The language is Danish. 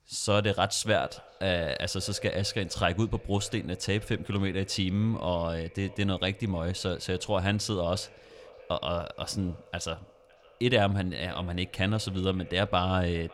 så er det ret svært. Altså så skal Askren trække ud på brostenene, tabe 5 km i timen og det det er noget rigtig meget. Så, så jeg tror at han sidder også og, og, og sådan, altså, et er om, han, er, om han ikke kan og så videre, men det er bare,